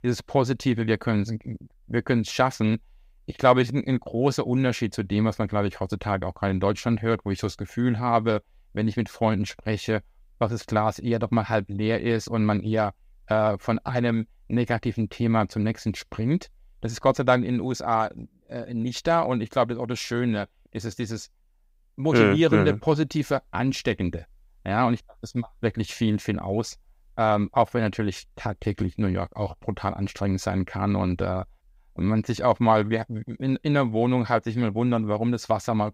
dieses positive, wir können es wir schaffen. Ich glaube, es ist ein großer Unterschied zu dem, was man, glaube ich, heutzutage auch gerade in Deutschland hört, wo ich so das Gefühl habe, wenn ich mit Freunden spreche, dass das Glas eher doch mal halb leer ist und man eher äh, von einem negativen Thema zum nächsten springt. Das ist Gott sei Dank in den USA äh, nicht da. Und ich glaube, das ist auch das Schöne, es ist dieses motivierende, positive, ansteckende. Ja, und ich glaube, das macht wirklich viel, viel aus. Ähm, auch wenn natürlich tagtäglich New York auch brutal anstrengend sein kann und äh, man sich auch mal in, in der Wohnung halt sich mal wundern, warum das Wasser mal